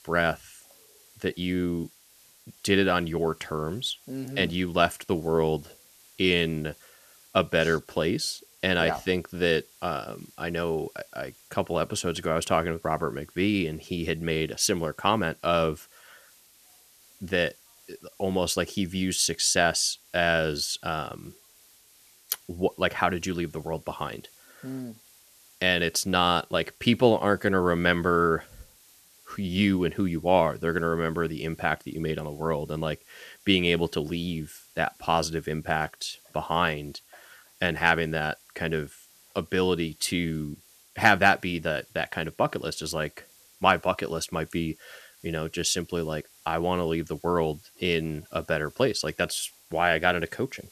breath, that you did it on your terms mm-hmm. and you left the world in a better place. And yeah. I think that um, I know a, a couple episodes ago, I was talking with Robert McVie, and he had made a similar comment of that almost like he views success as um what like how did you leave the world behind mm. and it's not like people aren't going to remember who you and who you are they're going to remember the impact that you made on the world and like being able to leave that positive impact behind and having that kind of ability to have that be that that kind of bucket list is like my bucket list might be you know just simply like i want to leave the world in a better place like that's why i got into coaching